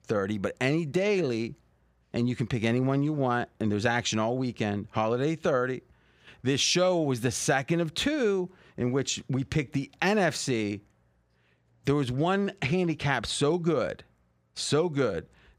30, but any daily, and you can pick anyone you want, and there's action all weekend, holiday 30. This show was the second of two. In which we picked the NFC, there was one handicap so good, so good